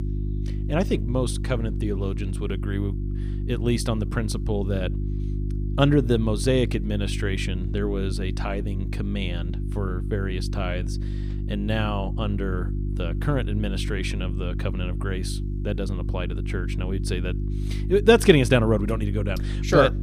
And I think most covenant theologians would agree, with, at least on the principle that under the Mosaic administration, there was a tithing command for various tithes, and now, under the current administration of the Covenant of Grace, that doesn't apply to the church. Now we'd say that—that's getting us down a road we don't need to go down. Sure, but,